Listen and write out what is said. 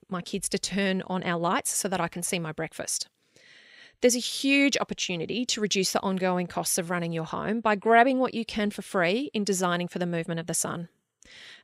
my kids to turn on our lights so that I can see my breakfast. There's a huge opportunity to reduce the ongoing costs of running your home by grabbing what you can for free in designing for the movement of the sun.